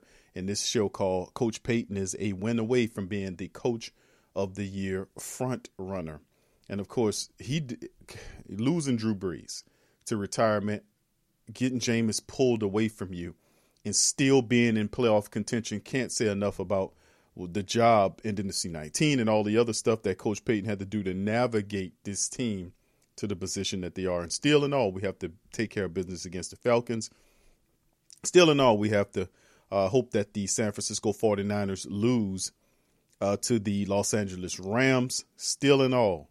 in this show. Called Coach Peyton is a win away from being the Coach of the Year front runner. And of course, he d- losing Drew Brees to retirement, getting Jameis pulled away from you, and still being in playoff contention can't say enough about well, the job in the C 19 and all the other stuff that Coach Payton had to do to navigate this team to the position that they are. And still, in all, we have to take care of business against the Falcons. Still, in all, we have to uh, hope that the San Francisco 49ers lose uh, to the Los Angeles Rams. Still, in all.